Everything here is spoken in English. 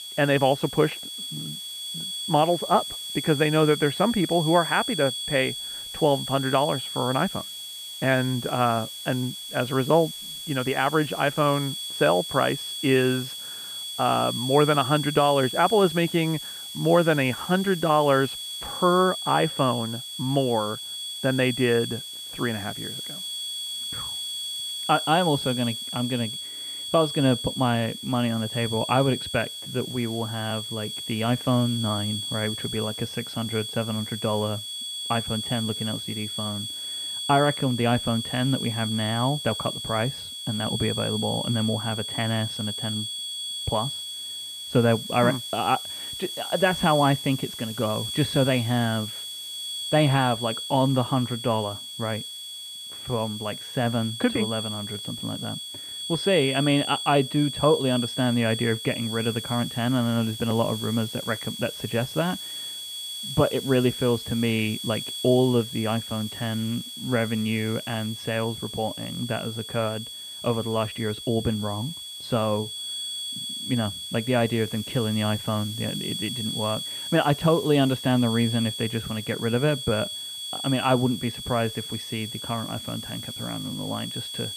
and they've also pushed models up because they know that there's some people who are happy to pay twelve hundred dollars for an iPhone. And uh, and as a result, you know the average iPhone sale price is uh, more than hundred dollars. Apple is making more than hundred dollars per iPhone more than they did three and a half years ago. I'm also gonna. I'm gonna. If I was gonna put my money on the table, I would expect that we will have like the iPhone nine, right, which would be like a 600 seven hundred dollar iPhone ten looking LCD phone. I reckon the iPhone ten that we have now, they'll cut the price, and that will be available. And then we'll have a ten and a ten plus. So mm. I uh, just, uh, that's how I think it's gonna go. Just so they have, they have like on the hundred dollar right. From like seven to 1100, something like that. We'll see. I mean, I I do totally understand the idea of getting rid of the current 10, and I know there's been a lot of rumors that that suggest that, but it really feels to me like all of the iPhone 10 revenue and sales reporting that has occurred over the last year has all been wrong. So, you know, like the idea of them killing the iPhone, it, it didn't work. I mean, I totally understand the reason if they just want to get rid of it, but. I mean, I wouldn't be surprised if we see the current iPhone 10 kept around on the line just to